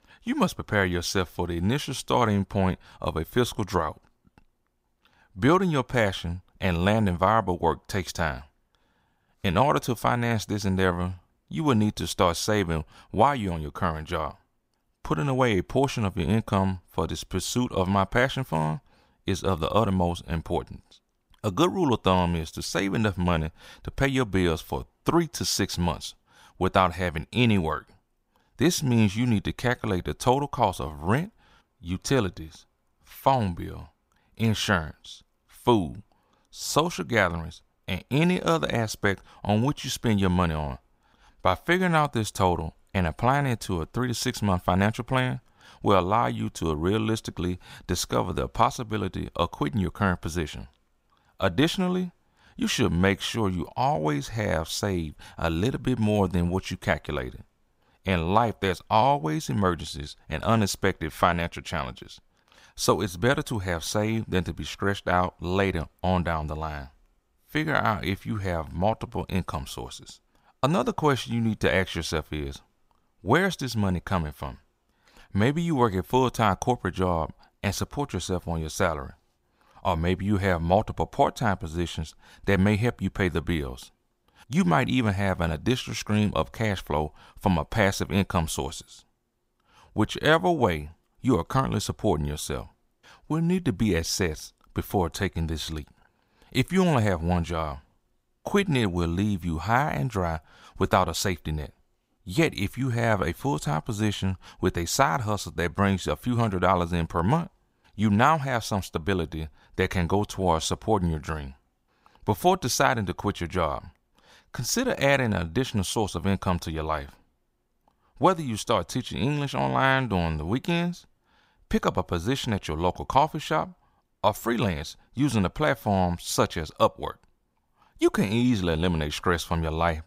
you must prepare yourself for the initial starting point of a fiscal drought. Building your passion and landing viable work takes time. In order to finance this endeavor, you will need to start saving while you're on your current job. Putting away a portion of your income for this pursuit of my passion fund is of the uttermost importance. A good rule of thumb is to save enough money to pay your bills for three to six months without having any work. This means you need to calculate the total cost of rent, utilities, phone bill, insurance, food, social gatherings, and any other aspect on which you spend your money on by figuring out this total and applying it to a three to six month financial plan will allow you to realistically discover the possibility of quitting your current position additionally you should make sure you always have saved a little bit more than what you calculated. in life there's always emergencies and unexpected financial challenges so it's better to have saved than to be stretched out later on down the line figure out if you have multiple income sources. Another question you need to ask yourself is, where's this money coming from? Maybe you work a full-time corporate job and support yourself on your salary, or maybe you have multiple part-time positions that may help you pay the bills. You might even have an additional stream of cash flow from a passive income sources. Whichever way you are currently supporting yourself, will need to be assessed before taking this leap. If you only have one job. Quitting it will leave you high and dry without a safety net. Yet, if you have a full time position with a side hustle that brings you a few hundred dollars in per month, you now have some stability that can go towards supporting your dream. Before deciding to quit your job, consider adding an additional source of income to your life. Whether you start teaching English online during the weekends, pick up a position at your local coffee shop, or freelance using a platform such as Upwork. You can easily eliminate stress from your life